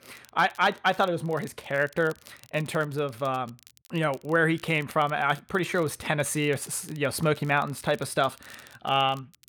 I, I I thought it was more his character in terms of um, you know, where he came from. I'm pretty sure it was Tennessee or you know, Smoky Mountains type of stuff. Um